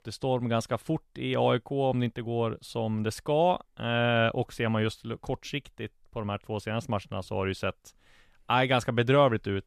till storm ganska fort i AIK om det inte går som det ska. Eh, och ser man just kortsiktigt på de här två senaste matcherna så har du ju sett är ganska bedrövligt